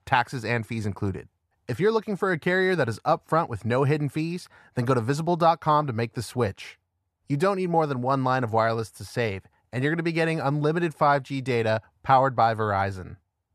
taxes and fees included. If you're looking for a carrier that is upfront with no hidden fees, then go to Visible.com to make the switch. You don't need more than one line of wireless to save. And you're going to be getting unlimited 5G data powered by Verizon.